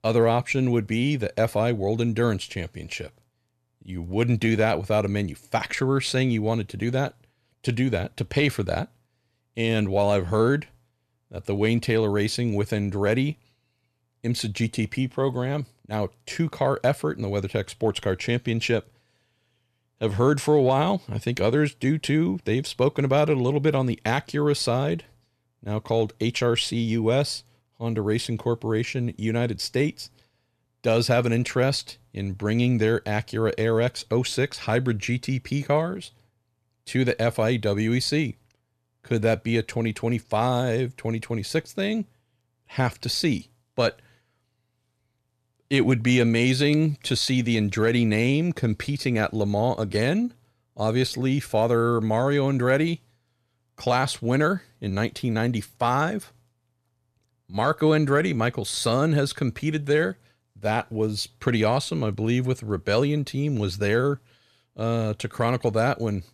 Other option would be the FI World Endurance Championship. You wouldn't do that without a manufacturer saying you wanted to do that, to do that, to pay for that. And while I've heard that the Wayne Taylor Racing with Andretti. IMSA GTP program, now two car effort in the WeatherTech Sports Car Championship. Have heard for a while. I think others do too. They've spoken about it a little bit on the Acura side, now called HRC US, Honda Racing Corporation United States, does have an interest in bringing their Acura Air X 06 hybrid GTP cars to the FIWEC. Could that be a 2025, 2026 thing? Have to see. But it would be amazing to see the Andretti name competing at Le Mans again. Obviously, Father Mario Andretti, class winner in 1995. Marco Andretti, Michael's son, has competed there. That was pretty awesome. I believe with the Rebellion team was there uh, to chronicle that when